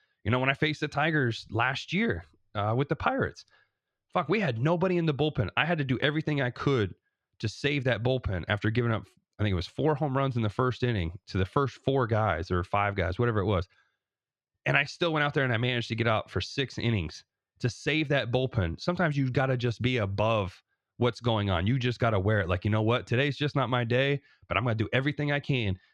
you know, when I faced the Tigers last year uh, with the Pirates. Fuck, we had nobody in the bullpen. I had to do everything I could to save that bullpen after giving up I think it was four home runs in the first inning to the first four guys or five guys, whatever it was. And I still went out there and I managed to get out for six innings to save that bullpen. Sometimes you've got to just be above what's going on. You just got to wear it like, you know what? Today's just not my day, but I'm going to do everything I can